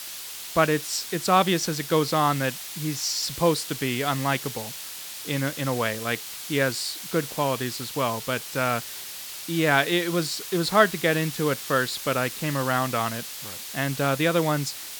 but it's it's obvious as it goes on that he's supposed to be unlikable in a, in a way. Like, he has good qualities as well. But, uh, yeah, it was it was hard to get into at first, but I came around on it. Right. And uh, the other ones,